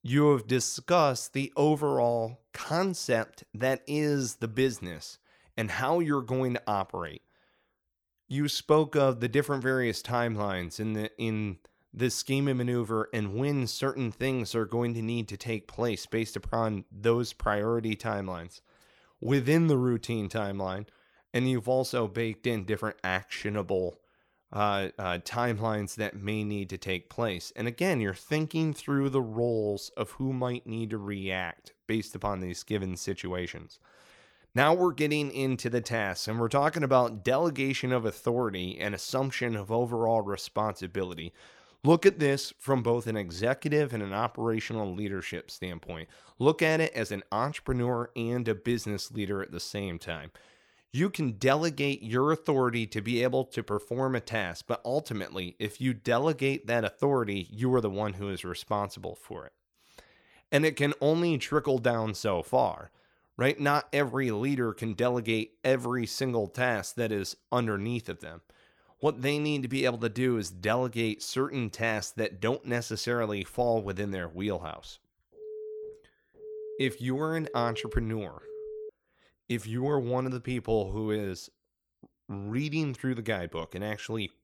you have discussed the overall concept that is the business and how you're going to operate. You spoke of the different various timelines in the in the scheme and maneuver and when certain things are going to need to take place based upon those priority timelines within the routine timeline, and you've also baked in different actionable. Uh, uh, timelines that may need to take place. And again, you're thinking through the roles of who might need to react based upon these given situations. Now we're getting into the tasks and we're talking about delegation of authority and assumption of overall responsibility. Look at this from both an executive and an operational leadership standpoint. Look at it as an entrepreneur and a business leader at the same time. You can delegate your authority to be able to perform a task, but ultimately, if you delegate that authority, you are the one who is responsible for it. And it can only trickle down so far, right? Not every leader can delegate every single task that is underneath of them. What they need to be able to do is delegate certain tasks that don't necessarily fall within their wheelhouse. If you are an entrepreneur, if you are one of the people who is reading through the guidebook and actually